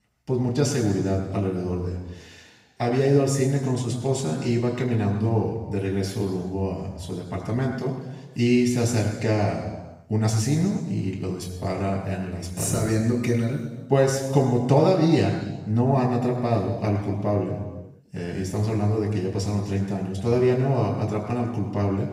pues, mucha seguridad alrededor de... Había ido al cine con su esposa y iba caminando de regreso rumbo a su departamento. Y se acerca un asesino y lo dispara en la espalda. ¿Sabiendo quién era? Pues como todavía no han atrapado al culpable, eh, y estamos hablando de que ya pasaron 30 años, todavía no atrapan al culpable,